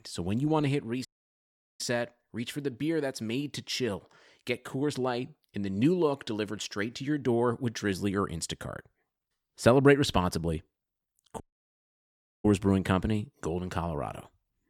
So when you want to hit reset, Reach for the beer that's made to chill. Get Coors Light in the new look delivered straight to your door with Drizzly or Instacart. Celebrate responsibly. Coors Brewing Company, Golden, Colorado.